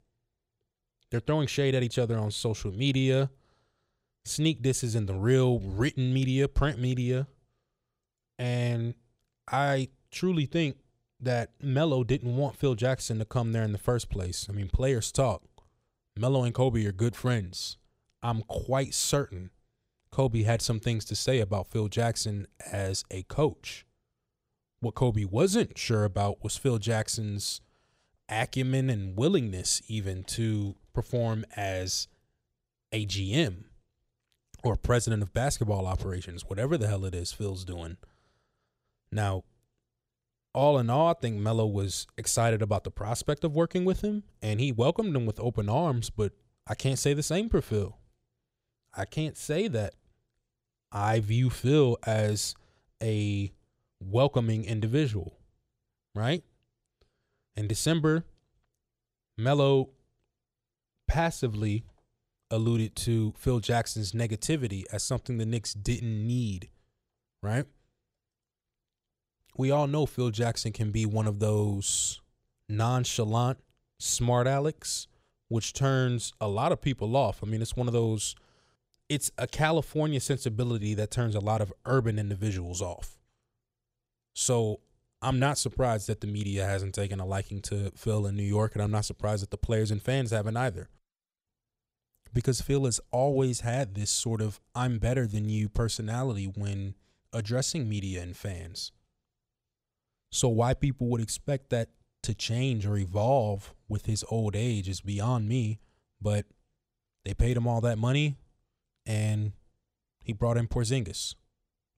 They're throwing shade at each other on social media. Sneak this is in the real written media, print media, and I truly think that Mello didn't want Phil Jackson to come there in the first place. I mean, players talk. Mello and Kobe are good friends. I'm quite certain. Kobe had some things to say about Phil Jackson as a coach. What Kobe wasn't sure about was Phil Jackson's acumen and willingness, even to perform as a GM or president of basketball operations, whatever the hell it is Phil's doing. Now, all in all, I think Mello was excited about the prospect of working with him and he welcomed him with open arms, but I can't say the same for Phil. I can't say that. I view Phil as a welcoming individual, right? In December, Mello passively alluded to Phil Jackson's negativity as something the Knicks didn't need, right? We all know Phil Jackson can be one of those nonchalant, smart alecks, which turns a lot of people off. I mean, it's one of those. It's a California sensibility that turns a lot of urban individuals off. So I'm not surprised that the media hasn't taken a liking to Phil in New York. And I'm not surprised that the players and fans haven't either. Because Phil has always had this sort of I'm better than you personality when addressing media and fans. So why people would expect that to change or evolve with his old age is beyond me. But they paid him all that money. And he brought in Porzingis.